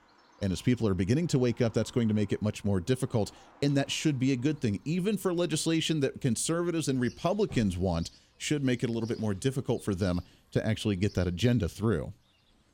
and as people are beginning to wake up that's going to make it much more difficult and that should be a good thing even for legislation that conservatives and republicans want should make it a little bit more difficult for them to actually get that agenda through